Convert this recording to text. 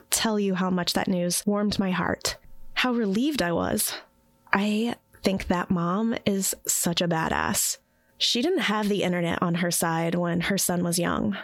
tell you how much that news warmed my heart how relieved i was i think that mom is such a badass she didn't have the internet on her side when her son was young.